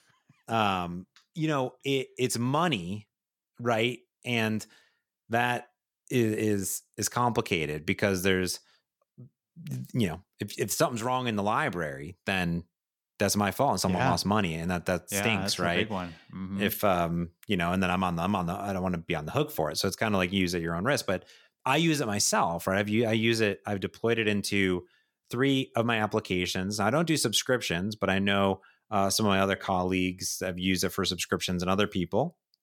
you know, it it's money, right, and that is is complicated because there's you know if, if something's wrong in the library then that's my fault and someone yeah. lost money and that that yeah, stinks that's right a big one. Mm-hmm. if um you know and then I'm on the, I'm on the I don't want to be on the hook for it so it's kind of like you use it at your own risk but I use it myself right I've, I use it I've deployed it into three of my applications I don't do subscriptions but I know uh, some of my other colleagues have used it for subscriptions and other people